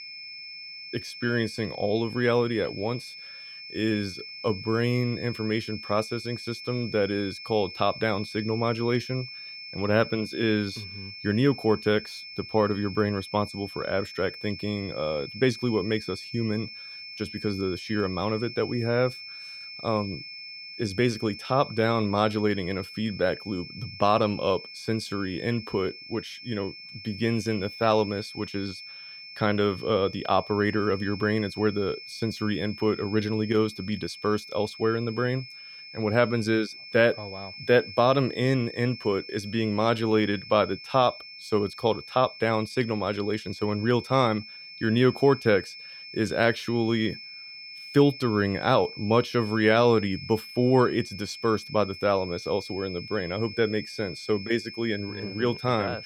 experiencing all of reality at once is a brain information processing system that is called top down signal modulation and what happens is mm-hmm. your neocortex the part of your brain responsible for abstract thinking uh basically what makes us human just because of the sheer amount of it that we have um is basically top down modulating in a feedback loop the bottom up sensory input which you know begins in the thalamus which is kind of uh, the operator of your brain it's where the sensory input originally goes to be dispersed elsewhere in the brain and what happens is that oh, wow. that bottom in input is being modulated by the top so it's called a top down signal modulation so in real time your neocortex is actually Filtering out much of reality before it's dispersed by the thalamus elsewhere in the brain. I hope that makes sense. So, basically, in, mm-hmm. in real time, yes.